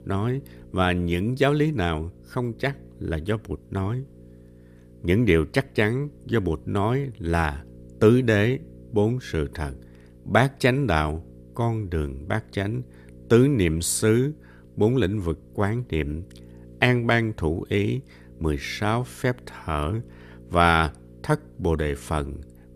nói và những giáo lý nào không chắc là do Bụt nói những điều chắc chắn do Bụt nói là tứ đế bốn sự thật, bát chánh đạo con đường bát chánh, tứ niệm xứ bốn lĩnh vực quán niệm, an ban thủ ý mười sáu phép thở và thất bồ đề phần